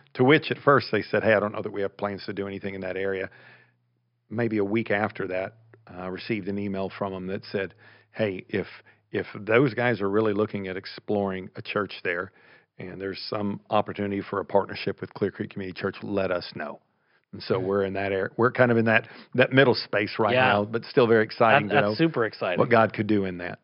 to which at first they said, "Hey, I don't know that we have plans to do anything in that area." Maybe a week after that, I received an email from them that said, "Hey, if if those guys are really looking at exploring a church there, and there's some opportunity for a partnership with Clear Creek Community Church. Let us know, and so yeah. we're in that area. We're kind of in that that middle space right yeah. now, but still very exciting. That, that's to know super exciting. What God could do in that.